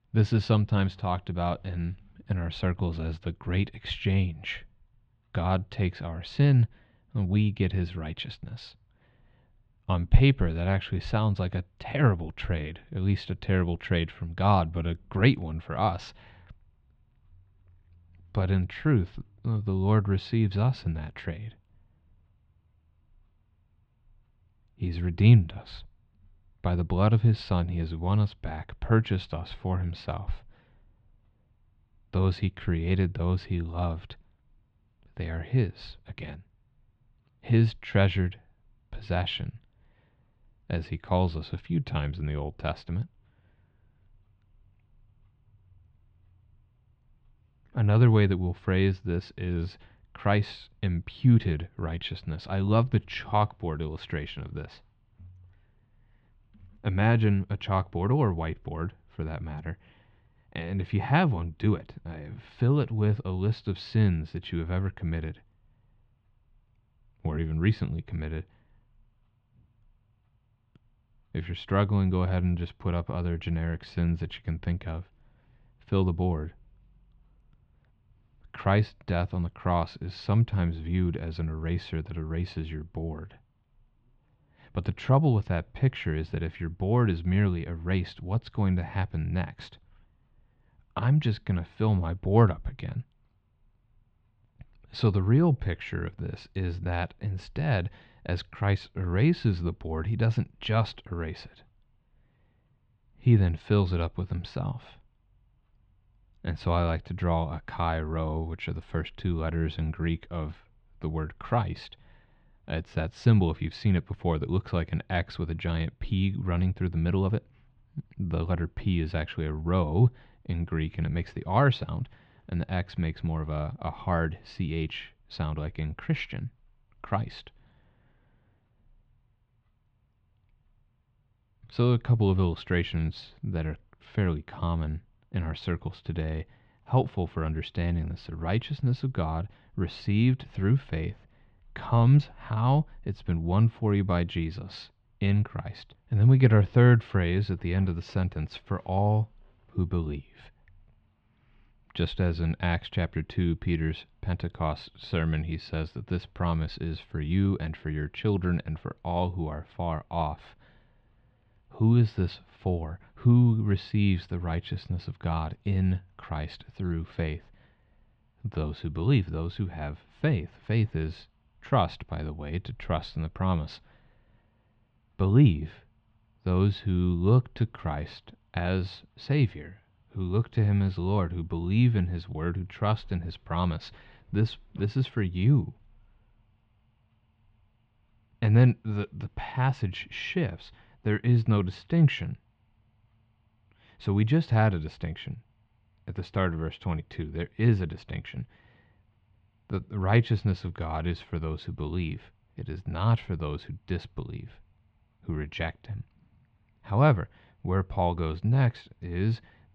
This is sometimes talked about in, in our circles as the great exchange. God takes our sin, and we get his righteousness. On paper, that actually sounds like a terrible trade, at least a terrible trade from God, but a great one for us. But in truth, the Lord receives us in that trade. He's redeemed us. By the blood of His Son, He has won us back, purchased us for Himself. Those He created, those He loved, they are His again, His treasured possession. As he calls us a few times in the Old Testament. Another way that we'll phrase this is Christ's imputed righteousness. I love the chalkboard illustration of this. Imagine a chalkboard, or whiteboard for that matter, and if you have one, do it. Fill it with a list of sins that you have ever committed, or even recently committed if you're struggling go ahead and just put up other generic sins that you can think of fill the board Christ's death on the cross is sometimes viewed as an eraser that erases your board but the trouble with that picture is that if your board is merely erased what's going to happen next I'm just going to fill my board up again so the real picture of this is that instead as christ erases the board he doesn't just erase it he then fills it up with himself and so i like to draw a chi rho which are the first two letters in greek of the word christ it's that symbol if you've seen it before that looks like an x with a giant p running through the middle of it. the letter p is actually a rho in greek and it makes the r sound and the x makes more of a, a hard ch sound like in christian christ. So, a couple of illustrations that are fairly common in our circles today, helpful for understanding this. The righteousness of God received through faith comes how it's been won for you by Jesus in Christ. And then we get our third phrase at the end of the sentence for all who believe. Just as in Acts chapter 2, Peter's Pentecost sermon, he says that this promise is for you and for your children and for all who are far off. Who is this for? Who receives the righteousness of God in Christ through faith? Those who believe, those who have faith. Faith is trust, by the way, to trust in the promise. Believe. Those who look to Christ as savior, who look to him as Lord, who believe in his word, who trust in his promise. This this is for you. And then the the passage shifts. There is no distinction. So we just had a distinction at the start of verse 22. There is a distinction. The, the righteousness of God is for those who believe, it is not for those who disbelieve, who reject Him. However, where Paul goes next is